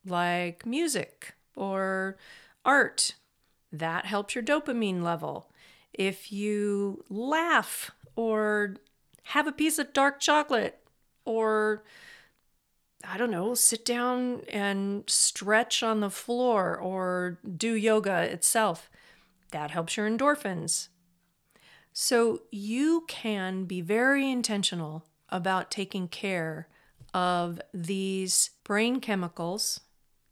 like music or art that helps your dopamine level. If you laugh or have a piece of dark chocolate, or I don't know, sit down and stretch on the floor or do yoga itself, that helps your endorphins. So you can be very intentional about taking care of these brain chemicals